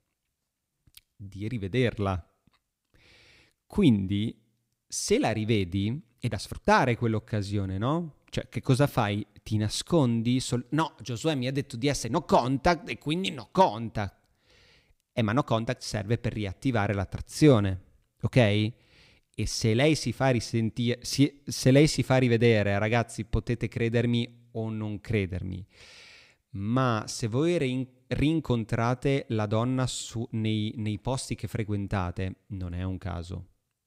di rivederla. Quindi, se la rivedi, è da sfruttare quell'occasione, no? Cioè, che cosa fai? Ti nascondi? Sol- no, Giosuè mi ha detto di essere no contact, e quindi no contact. Eh, ma no contact serve per riattivare l'attrazione. Ok? E se lei si fa risentire, si- se lei si fa rivedere, ragazzi, potete credermi o non credermi, ma se voi rincrescordate, rincontrate la donna su, nei, nei posti che frequentate non è un caso